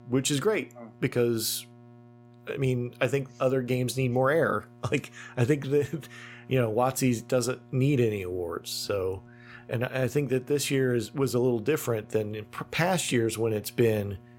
which is great because i mean i think other games need more air like i think that you know watts doesn't need any awards so and i think that this year is was a little different than in past years when it's been